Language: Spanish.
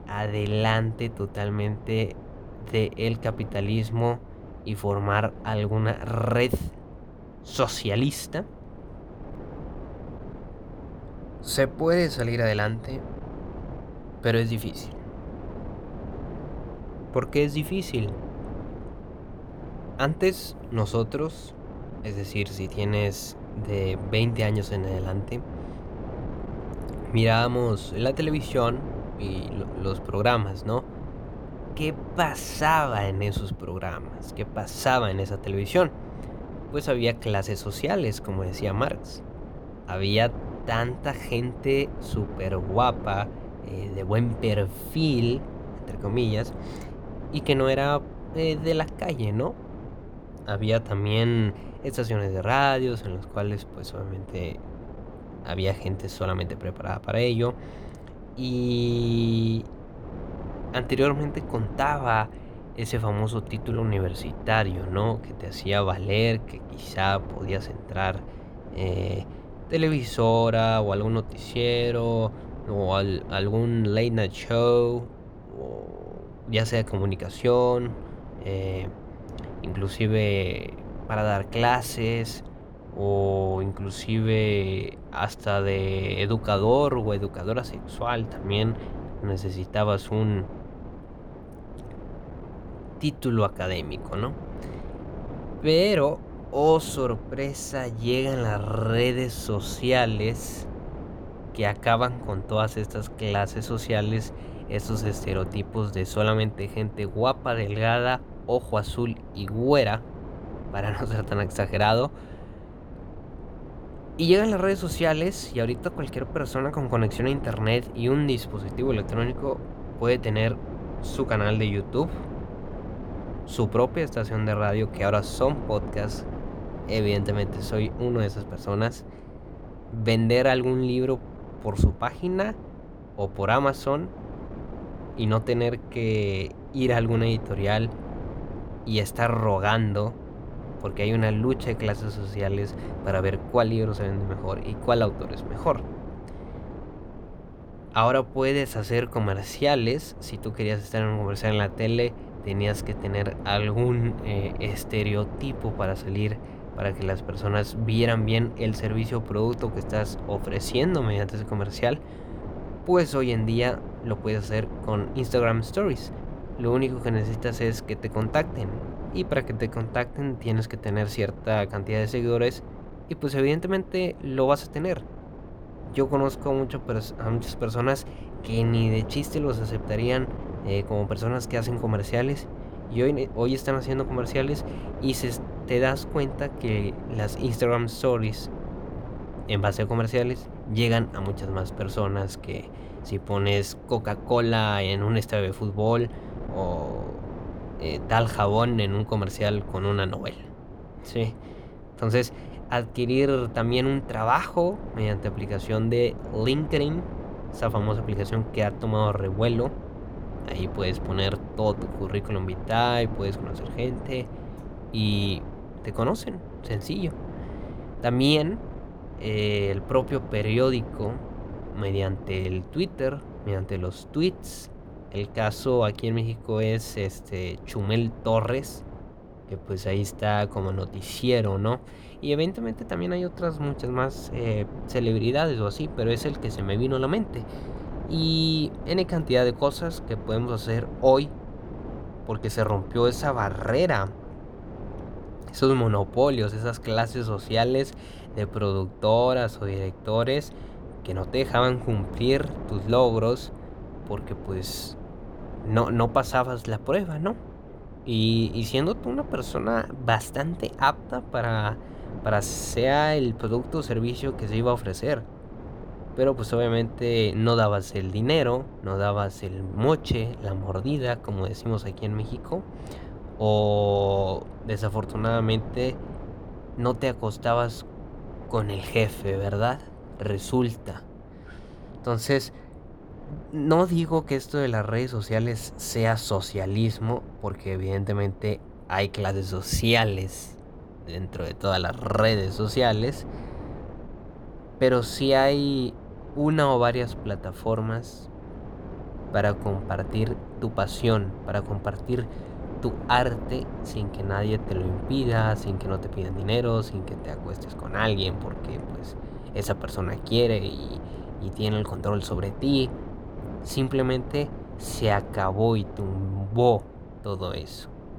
adelante totalmente del de capitalismo y formar alguna red socialista se puede salir adelante pero es difícil porque es difícil antes nosotros es decir si tienes de 20 años en adelante mirábamos la televisión y los programas ¿no? ¿qué pasaba en esos programas? ¿qué pasaba en esa televisión? pues había clases sociales, como decía Marx. Había tanta gente súper guapa, eh, de buen perfil, entre comillas, y que no era eh, de la calle, ¿no? Había también estaciones de radios en las cuales, pues obviamente, había gente solamente preparada para ello. Y anteriormente contaba... Ese famoso título universitario, ¿no? Que te hacía valer que quizá podías entrar eh, televisora o algún noticiero o al, algún late-night show o ya sea comunicación, eh, inclusive para dar clases o inclusive hasta de educador o educadora sexual también necesitabas un... Título académico, ¿no? Pero, ¡oh sorpresa! Llegan las redes sociales que acaban con todas estas clases sociales, esos estereotipos de solamente gente guapa, delgada, ojo azul y güera, para no ser tan exagerado. Y llegan las redes sociales y ahorita cualquier persona con conexión a internet y un dispositivo electrónico puede tener su canal de YouTube. Su propia estación de radio, que ahora son podcasts, evidentemente soy uno de esas personas, vender algún libro por su página o por Amazon y no tener que ir a alguna editorial y estar rogando, porque hay una lucha de clases sociales para ver cuál libro se vende mejor y cuál autor es mejor. Ahora puedes hacer comerciales si tú querías estar en un comercial en la tele tenías que tener algún eh, estereotipo para salir, para que las personas vieran bien el servicio o producto que estás ofreciendo mediante ese comercial, pues hoy en día lo puedes hacer con Instagram Stories. Lo único que necesitas es que te contacten, y para que te contacten tienes que tener cierta cantidad de seguidores, y pues evidentemente lo vas a tener. Yo conozco mucho pers- a muchas personas que ni de chiste los aceptarían. Eh, como personas que hacen comerciales y hoy, hoy están haciendo comerciales y se, te das cuenta que las Instagram Stories en base a comerciales llegan a muchas más personas que si pones Coca-Cola en un estadio de fútbol o eh, tal jabón en un comercial con una novela. ¿Sí? Entonces, adquirir también un trabajo mediante aplicación de LinkedIn, esa famosa aplicación que ha tomado revuelo. Ahí puedes poner todo tu currículum vitae, puedes conocer gente y te conocen, sencillo. También eh, el propio periódico mediante el Twitter, mediante los tweets. El caso aquí en México es este Chumel Torres, que pues ahí está como noticiero, ¿no? Y evidentemente también hay otras muchas más eh, celebridades o así, pero es el que se me vino a la mente. Y N cantidad de cosas que podemos hacer hoy porque se rompió esa barrera, esos monopolios, esas clases sociales de productoras o directores que no te dejaban cumplir tus logros porque, pues, no, no pasabas la prueba, ¿no? Y, y siendo tú una persona bastante apta para, para sea el producto o servicio que se iba a ofrecer. Pero pues obviamente no dabas el dinero, no dabas el moche, la mordida, como decimos aquí en México. O desafortunadamente no te acostabas con el jefe, ¿verdad? Resulta. Entonces, no digo que esto de las redes sociales sea socialismo, porque evidentemente hay clases sociales dentro de todas las redes sociales. Pero sí hay una o varias plataformas para compartir tu pasión para compartir tu arte sin que nadie te lo impida sin que no te pidan dinero sin que te acuestes con alguien porque pues esa persona quiere y, y tiene el control sobre ti simplemente se acabó y tumbó todo eso